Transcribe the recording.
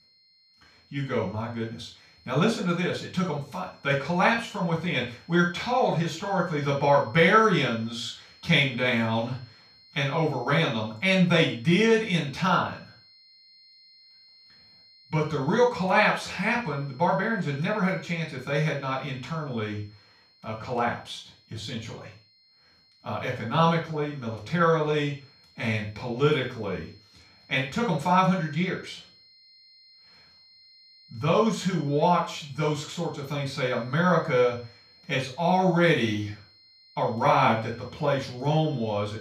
you go my goodness now listen to this it took them fi- they collapsed from within we're told historically the barbarians came down and overran them and they did in time but the real collapse happened the barbarians had never had a chance if they had not internally uh, collapsed essentially uh, economically, militarily, and politically. And it took them 500 years. Those who watch those sorts of things say America has already arrived at the place Rome was